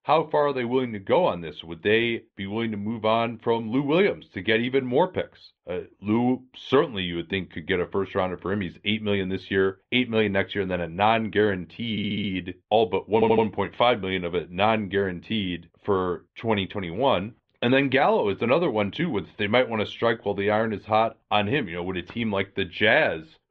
how far are they willing to go on this? Would they be willing to move on from Lou Williams to get even more picks? Uh, lou certainly you would think could get a first rounder for him he's 8 million this year 8 million next year and then a non-guaranteed all but 1.5 million of it non-guaranteed for 2021 and then Gallo is another one too with they might want to strike while the iron is hot on him you know would a team like the Jazz